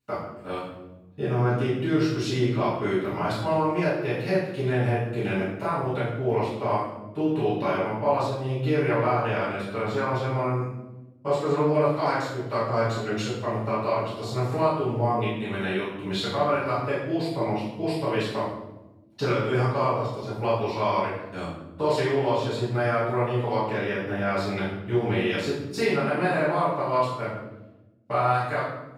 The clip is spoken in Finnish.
ja. siinä mentiin tyrsky siikaa pyytämään. Ja sitten mä aloin miettiä, että hetkinen, hetkinen, että tämä muuten kuulostaa tutulta. Ja mä palasin niihin kirjan lähdeaineistoihin. Siellä on semmoinen, olisiko se ollut vuodet 80 kannattaa tarkistaa semmoinen Flatun vangit niminen juttu, missä kaverit lähtee kustavista. Se löytyy ihan kartasta se Flatusaari. Ja tosi ulos ja sitten ne jää, tulee niin kova keli, että ne jää sinne jumiin. Ja sitten siinä ne menee vartavasten vähän ehkä